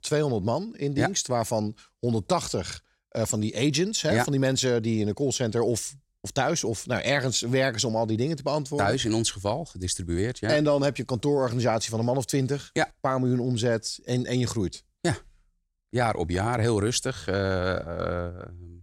200 man in dienst. Ja. Waarvan 180 uh, van die agents, hè, ja. van die mensen die in een callcenter... Of thuis of nou, ergens werken ze om al die dingen te beantwoorden. Thuis in ons geval, gedistribueerd. Ja. En dan heb je kantoororganisatie van een man of twintig. Ja. Een paar miljoen omzet en, en je groeit. Ja, jaar op jaar, heel rustig. Uh,